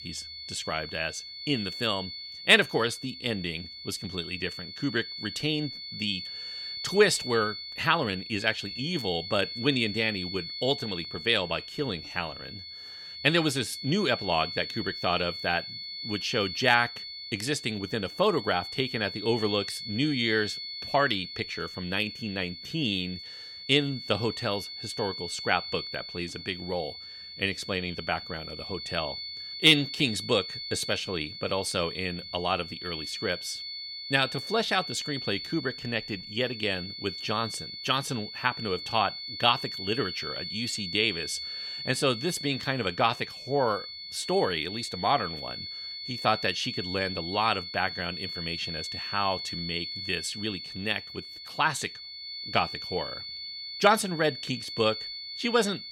he's described as in the film. And of course, the ending was completely different. Kubrick retained the twist where Halloran is actually evil, but Wendy and Danny would ultimately prevail by killing Halloran. And there was this new epilogue that Kubrick thought of that. Would show Jack existing within a photograph taken at the Overlook's New Year's party picture from 1919 in the hotel's historical scrapbook that plays a big role in explaining the background of the hotel, in King's book especially, but also in a lot of the early scripts. Now, to flesh out the screenplay, Kubrick connected yet again with Johnson. Johnson happened to have taught Gothic literature at UC Davis. And so, this being kind of a Gothic horror story, at least a modern one, he thought that she could lend a lot of background information as to how to make this really connect with classic gothic horror. Johnson read Keek's book. She wasn't